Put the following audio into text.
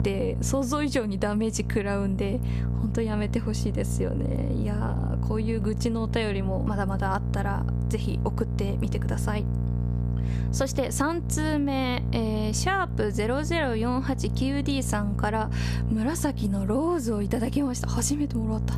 て、想像以上にダメージ食らうんで、本当やめてほしいですよね。いやー、こういう愚痴のお便りもまだまだあったら、ぜひ送ってみてください。そして3通目、えー、シャープ0 0 4 8 q d さんから、紫のローズをいただきました。初めてもらった